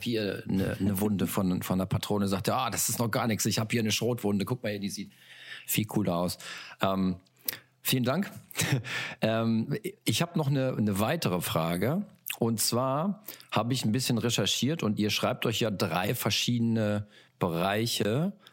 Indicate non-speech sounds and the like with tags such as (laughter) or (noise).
hier eine ne Wunde von von der Patrone sagte ah das ist noch gar nichts ich habe hier eine Schrotwunde guck mal hier die sieht viel cooler aus ähm, vielen Dank (laughs) ähm, ich habe noch eine ne weitere Frage und zwar habe ich ein bisschen recherchiert und ihr schreibt euch ja drei verschiedene Bereiche